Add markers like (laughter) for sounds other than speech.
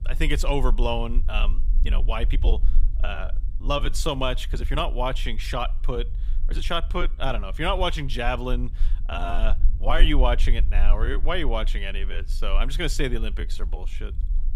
I think it's overblown. Um, you know why people uh, love it so much? Because if you're not watching shot put or is it shot put? I don't know. If you're not watching javelin, uh, why are you watching it now? Or why are you watching any of it? So I'm just gonna say the Olympics are bullshit. (laughs)